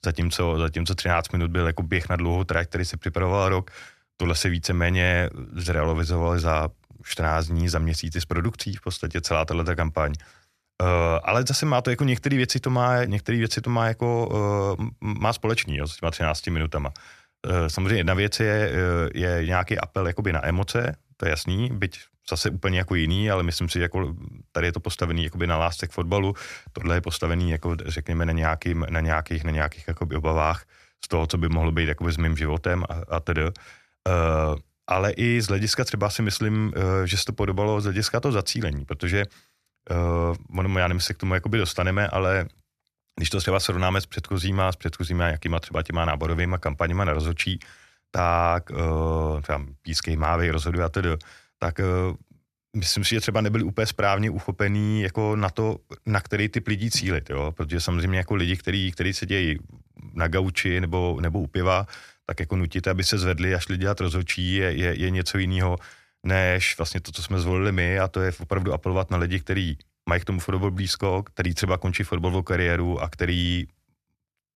zatímco, zatímco 13 minut byl jako běh na dlouhou trať, který se připravoval rok, tohle se víceméně zrealizovali za 14 dní za měsíc s produkcí, v podstatě celá tato kampaň. Uh, ale zase má to jako některé věci to má, některé věci to má jako, uh, má společný, jo, s těma 13 minutama. Uh, samozřejmě jedna věc je, je, nějaký apel jakoby na emoce, to je jasný, byť zase úplně jako jiný, ale myslím si, že jako, tady je to postavený jakoby na lásce k fotbalu, tohle je postavený jako, řekněme na nějakým, na nějakých, na nějakých jakoby, obavách z toho, co by mohlo být jakoby s mým životem a, tedy. Uh, ale i z hlediska třeba si myslím, že se to podobalo z hlediska toho zacílení, protože já nevím, se k tomu jakoby dostaneme, ale když to třeba srovnáme s předchozíma, s předchozíma jakýma třeba těma náborovými kampaněma na rozhodčí, tak uh, třeba pískej, mávej, rozhoduj a tedy, tak Myslím si, že třeba nebyli úplně správně uchopený jako na to, na který typ lidí cílit, jo? protože samozřejmě jako lidi, kteří se sedějí na gauči nebo, nebo u piva, tak jako nutit, aby se zvedli až šli dělat rozhodčí, je, je, je, něco jiného, než vlastně to, co jsme zvolili my, a to je opravdu apelovat na lidi, kteří mají k tomu fotbal blízko, který třeba končí fotbalovou kariéru a který